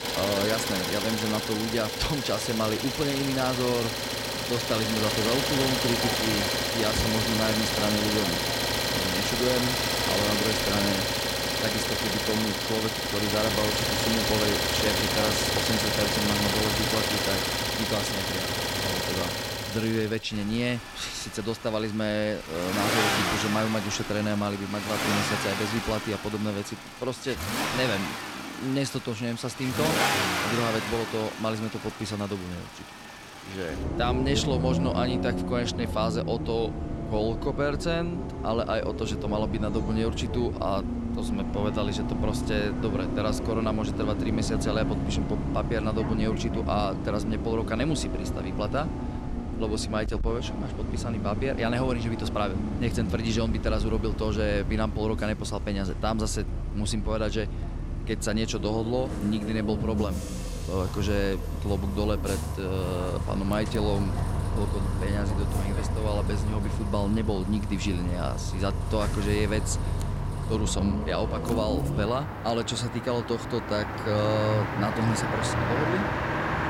jasné, ja viem, že na to ľudia v tom čase mali úplne iný názor, dostali sme za to veľkú vlnu kritiky. Ja sa možno na jednej strane ľuďom, že nečudujem, ale na druhej strane takisto keby tomu človeku, ktorý zarába určitú sumu povie šéf, že teraz 80% máš ma doles vyplatí, tak by to asi neprijali, alebo teda v väčšine nie. Sice dostávali sme e, názory typu, že majú mať ušetrené a mali by mať 2-3 mesiace aj bez výplaty a podobné veci. Proste neviem, nestotočňujem sa s týmto. A druhá vec bolo to, mali sme to podpísať na dobu neurčitú. Čiže tam nešlo možno ani tak v konečnej fáze o to, koľko percent, ale aj o to, že to malo byť na dobu neurčitú a to sme povedali, že to proste, dobre, teraz korona môže trvať 3 mesiace, ale ja podpíšem po papier na dobu neurčitú a teraz mne pol roka nemusí prísť výplata, lebo si majiteľ povešok máš podpísaný papier, ja nehovorím, že by to spravil. Nechcem tvrdiť, že on by teraz urobil to, že by nám pol roka neposlal peniaze. Tam zase musím povedať, že keď sa niečo dohodlo, nikdy nebol problém. To akože klobúk dole pred uh, pánom majiteľom, koľko peňazí do toho investoval a bez neho by futbal nebol nikdy v Žiline. A si za to akože je vec, ktorú som ja opakoval veľa. Ale čo sa týkalo tohto, tak uh, na to sme sa proste nedohodli.